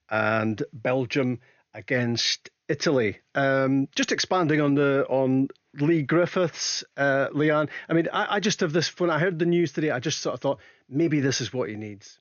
and Belgium against. Italy. Um, just expanding on the on Lee Griffith's, uh, Leanne. I mean I, I just have this when I heard the news today, I just sort of thought, maybe this is what he needs.